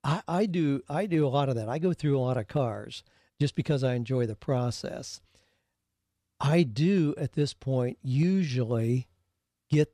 i i do I do a lot of that. I go through a lot of cars just because I enjoy the process. I do at this point usually get